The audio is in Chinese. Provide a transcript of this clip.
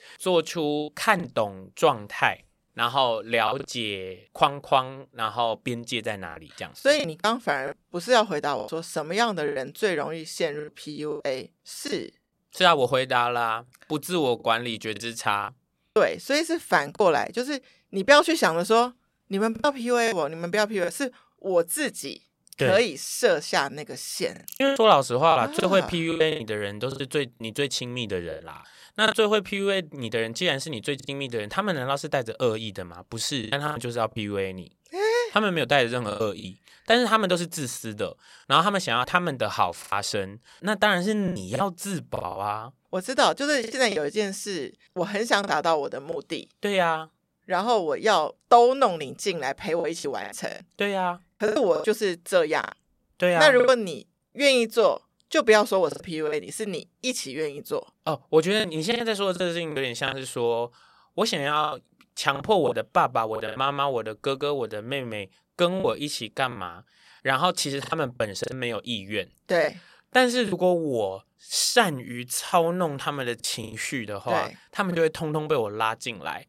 做出看懂状态，然后了解框框，然后边界在哪里这样。所以你刚刚反而不是要回答我说什么样的人最容易陷入 P U A？是是啊，我回答啦、啊，不自我管理，觉知差。对，所以是反过来，就是你不要去想着说。你们不要 PUA 我，你们不要 PUA，是我自己可以设下那个线。因为说老实话啦，啊、最会 PUA 你的人都是最你最亲密的人啦。那最会 PUA 你的人，既然是你最亲密的人，他们难道是带着恶意的吗？不是，但他们就是要 PUA 你。欸、他们没有带着任何恶意，但是他们都是自私的，然后他们想要他们的好发生。那当然是你要自保啊。我知道，就是现在有一件事，我很想达到我的目的。对呀、啊，然后我要。都弄你进来陪我一起完成，对呀、啊。可是我就是这样，对呀、啊。那如果你愿意做，就不要说我是 P u a 你是你一起愿意做。哦，我觉得你现在在说的这个事情，有点像是说我想要强迫我的爸爸、我的妈妈、我的哥哥、我的妹妹跟我一起干嘛，然后其实他们本身没有意愿，对。但是如果我善于操弄他们的情绪的话，他们就会通通被我拉进来